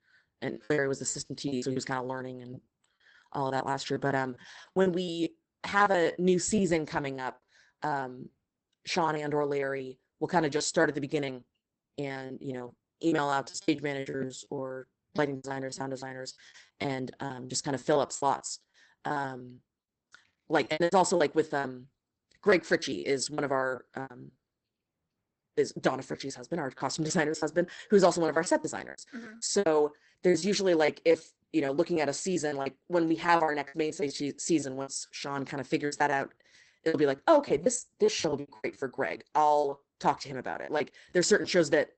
and Larry was assistant T D, so he was kinda of learning and all of that last year, but um, when we have a new season coming up, um, Sean and/or Larry will kind of just start at the beginning, and you know, email out to stage managers or lighting designers, sound designers, and um, just kind of fill up slots, um, like and there's also like with um, Greg Fritchie is one of our um, is Donna Fritchie's husband, our costume designer's husband, who's also one of our set designers. Mm-hmm. So there's usually like if. You know, looking at a season like when we have our next mainstay she- season, once Sean kind of figures that out, it'll be like, oh, okay, this this show will be great for Greg. I'll talk to him about it. Like there's certain shows that